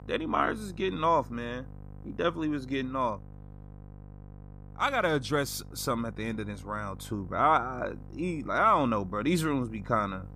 danny myers is getting off man he definitely was getting off i gotta address something at the end of this round too bro. I, I, he, like, I don't know bro these rooms be kinda